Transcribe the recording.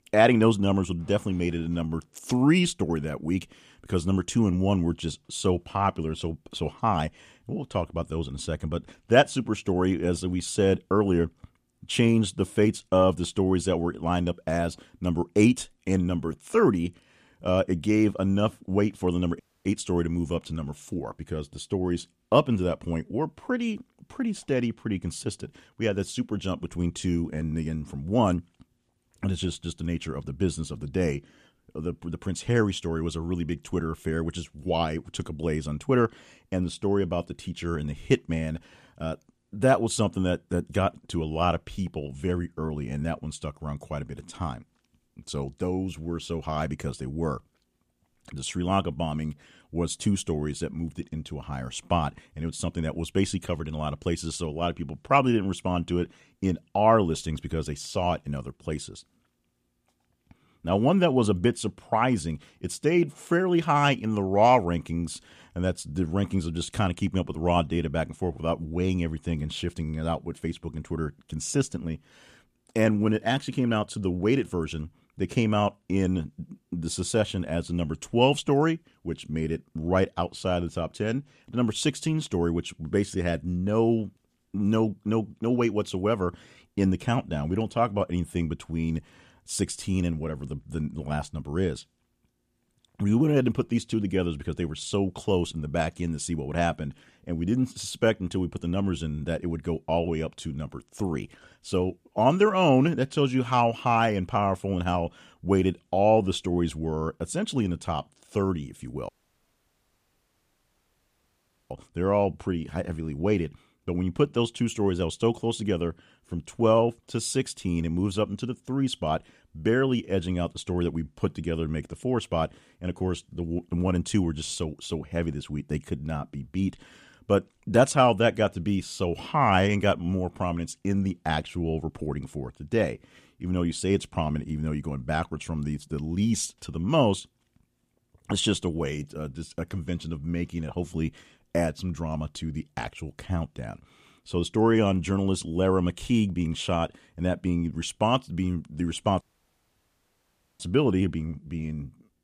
Adding those numbers would definitely made it a number three story that week because number two and one were just so popular, so so high. We'll talk about those in a second, but that super story, as we said earlier changed the fates of the stories that were lined up as number 8 and number 30 uh, it gave enough weight for the number 8 story to move up to number 4 because the stories up into that point were pretty pretty steady pretty consistent we had that super jump between 2 and again from 1 and it's just just the nature of the business of the day the the prince harry story was a really big twitter affair which is why it took a blaze on twitter and the story about the teacher and the hitman uh that was something that, that got to a lot of people very early, and that one stuck around quite a bit of time. So, those were so high because they were. The Sri Lanka bombing was two stories that moved it into a higher spot, and it was something that was basically covered in a lot of places. So, a lot of people probably didn't respond to it in our listings because they saw it in other places. Now one that was a bit surprising, it stayed fairly high in the raw rankings, and that's the rankings of just kind of keeping up with the raw data back and forth without weighing everything and shifting it out with Facebook and Twitter consistently. And when it actually came out to the weighted version, they came out in the secession as the number twelve story, which made it right outside of the top ten. The number sixteen story, which basically had no no no no weight whatsoever in the countdown. We don't talk about anything between 16 and whatever the, the last number is. We went ahead and put these two together because they were so close in the back end to see what would happen. And we didn't suspect until we put the numbers in that it would go all the way up to number three. So, on their own, that tells you how high and powerful and how weighted all the stories were, essentially in the top 30, if you will. They're all pretty heavily weighted but when you put those two stories out so close together from 12 to 16 it moves up into the three spot barely edging out the story that we put together to make the four spot and of course the one and two were just so so heavy this week they could not be beat but that's how that got to be so high and got more prominence in the actual reporting for today even though you say it's prominent even though you're going backwards from the, the least to the most it's just a way uh, just a convention of making it hopefully Add some drama to the actual countdown. So the story on journalist Lara McKeague being shot, and that being response being the responsibility of being being